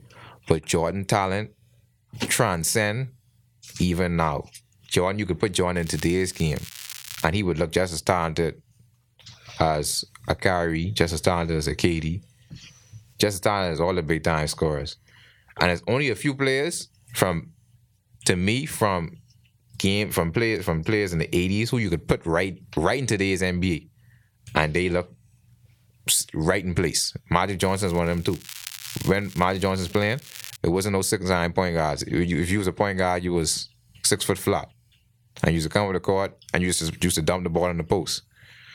But Jordan talent transcend even now. Jordan, you could put Jordan in today's game, and he would look just as talented as a carry just as talented as a Katie. just as talented as all the big time scores. And there's only a few players from to me from. From players from players in the '80s who you could put right right in today's NBA, and they look right in place. Magic Johnson is one of them too. When Magic Johnson was playing, it wasn't no six nine point guards. If you, if you was a point guard, you was six foot flat, and you used to come with the court and you used to used to dump the ball in the post.